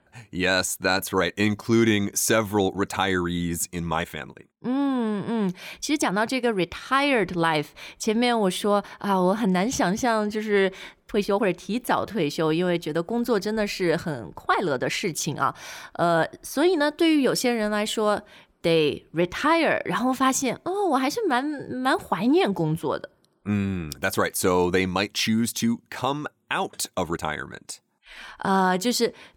Yes, that's right, including several retirees in my family. 其实讲到这个 mm, um, retired life 前面我说我很难想象就是退休或者提早退休,因为觉得工作真的是很快乐的事情啊。所以呢对于有些人来说, mm, that's right, so they might choose to come out of retirement